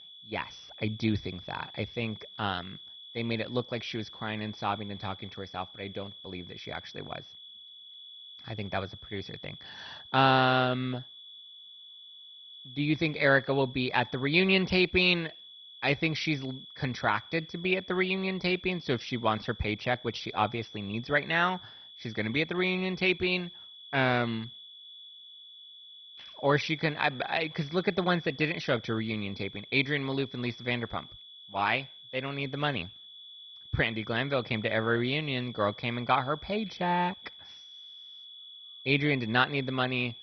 Yes, I do think that. I think, um. They made it look like she was crying and sobbing and talking to herself, but I don't believe that she actually was. I think that was a producer thing. Um, do you think Erica will be at the reunion taping? I think she's contracted to be at the reunion taping. So if she wants her paycheck, which she obviously needs right now, she's going to be at the reunion taping. Um, or she can, because I, I, look at the ones that didn't show up to reunion taping Adrian Malouf and Lisa Vanderpump. Why? They don't need the money. Prandy Glanville came to every reunion. Girl came and got her paycheck. Adrian did not need the money